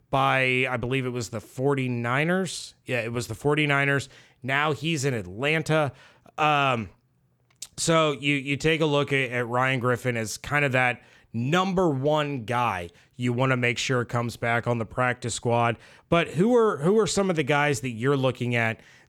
by, I believe it was the 49ers. Yeah, it was the 49ers. Now he's in Atlanta. Um, so you you take a look at, at Ryan Griffin as kind of that. Number one guy, you want to make sure comes back on the practice squad. But who are who are some of the guys that you're looking at